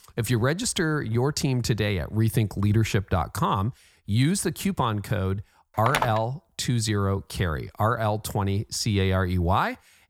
If you register your team today at rethinkleadership.com, use the coupon code RL20Carry RL20CAREY